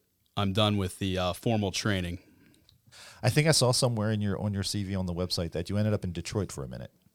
I'm done with the uh, formal training. I think I saw somewhere in your on your CV on the website that you ended up in Detroit for a minute.